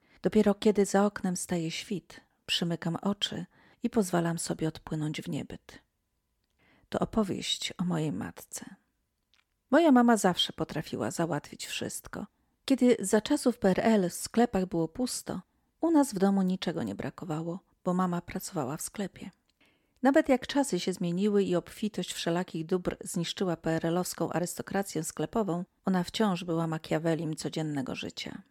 Dopiero kiedy za oknem staje świt, przymykam oczy i pozwalam sobie odpłynąć w niebyt. To opowieść o mojej matce. Moja mama zawsze potrafiła załatwić wszystko. Kiedy za czasów PRL w sklepach było pusto, u nas w domu niczego nie brakowało, bo mama pracowała w sklepie. Nawet jak czasy się zmieniły i obfitość wszelakich dóbr zniszczyła PRL-owską arystokrację sklepową, ona wciąż była makiawelim codziennego życia.